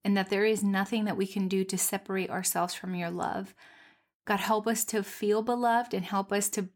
and that there is nothing that we can do to separate ourselves from your love god help us to feel beloved and help us to